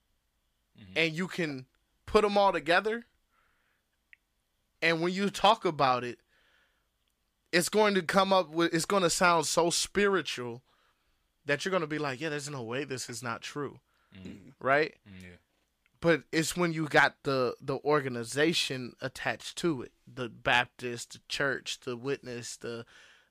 and you can put them all together. And when you talk about it, it's going to come up with, it's going to sound so spiritual that you're going to be like, yeah, there's no way this is not true. Mm-hmm. Right? Yeah. But it's when you got the the organization attached to it, the Baptist, the church, the witness, the